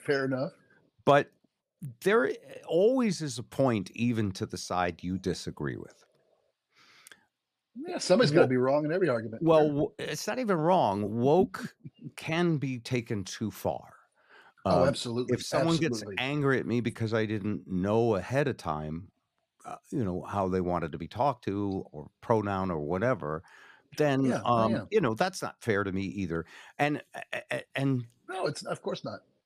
fair enough. But there always is a point, even to the side you disagree with. Yeah, somebody's got to be wrong in every argument. Well, it's not even wrong. Woke can be taken too far. Um, Oh, absolutely. If someone gets angry at me because I didn't know ahead of time, uh, you know how they wanted to be talked to, or pronoun, or whatever, then um, you know that's not fair to me either. And and and, no, it's of course not.